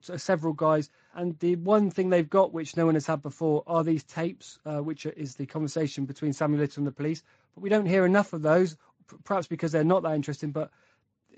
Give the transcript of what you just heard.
t- several guys and the one thing they've got, which no one has had before, are these tapes, uh, which is the conversation between Samuel Little and the police. But we don't hear enough of those, p- perhaps because they're not that interesting. But